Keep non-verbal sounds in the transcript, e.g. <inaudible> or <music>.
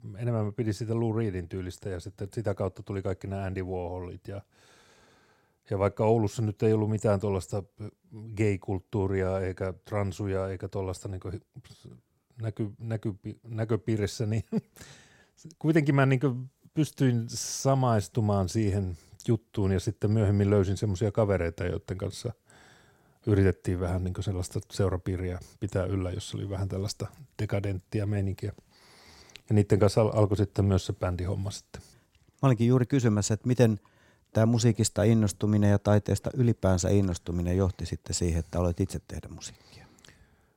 enemmän mä pidin sitä Lou Reedin tyylistä ja sitten sitä kautta tuli kaikki nämä Andy Warholit ja, ja vaikka Oulussa nyt ei ollut mitään tuollaista gay eikä transuja eikä tuollaista niin kuin, näky, näky, näköpiirissä, niin <laughs> kuitenkin mä niin pystyin samaistumaan siihen juttuun ja sitten myöhemmin löysin semmoisia kavereita, joiden kanssa yritettiin vähän niin sellaista seurapiiriä pitää yllä, jossa oli vähän tällaista dekadenttia meininkiä. Ja niiden kanssa al- alkoi sitten myös se bändihomma sitten. Mä olinkin juuri kysymässä, että miten tämä musiikista innostuminen ja taiteesta ylipäänsä innostuminen johti sitten siihen, että olet itse tehdä musiikkia.